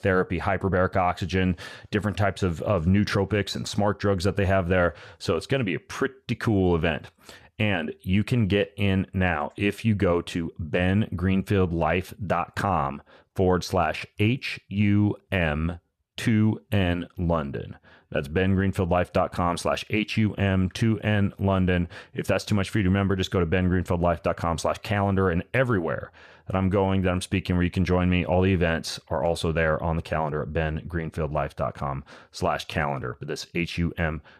therapy, hyperbaric oxygen, different types of, of nootropics and smart drugs that they have there. So it's going to be a pretty cool event. And you can get in now if you go to bengreenfieldlife.com forward slash H U M 2 N London. That's bengreenfieldlife.com slash hum2n London. If that's too much for you to remember, just go to bengreenfieldlife.com slash calendar. And everywhere that I'm going, that I'm speaking, where you can join me, all the events are also there on the calendar at bengreenfieldlife.com slash calendar. But this